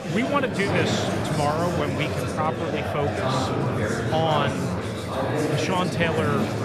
we want to do this tomorrow when we can properly focus on the Sean Taylor uh,